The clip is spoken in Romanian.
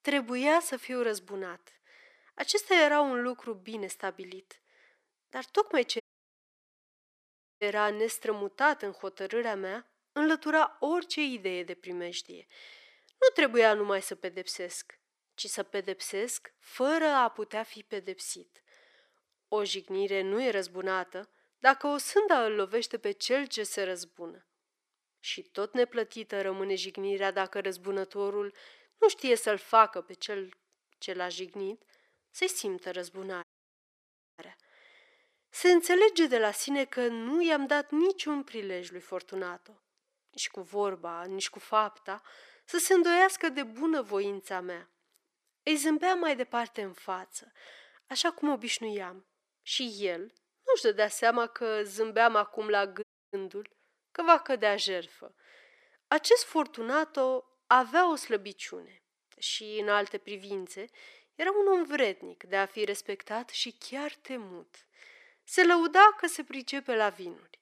trebuia să fiu răzbunat, acesta era un lucru bine stabilit, dar tocmai ce era nestrămutat în hotărârea mea, înlătura orice idee de primejdie. Nu trebuia numai să pedepsesc, ci să pedepsesc fără a putea fi pedepsit. O jignire nu e răzbunată dacă o sânda îl lovește pe cel ce se răzbună. Și tot neplătită rămâne jignirea dacă răzbunătorul nu știe să-l facă pe cel ce l-a jignit să-i simtă răzbunarea se înțelege de la sine că nu i-am dat niciun prilej lui Fortunato, nici cu vorba, nici cu fapta, să se îndoiască de bună voința mea. Îi zâmbea mai departe în față, așa cum obișnuiam, și el nu-și dădea seama că zâmbeam acum la gândul că va cădea jerfă. Acest Fortunato avea o slăbiciune și, în alte privințe, era un om vrednic de a fi respectat și chiar temut. Se lăuda că se pricepe la vinuri.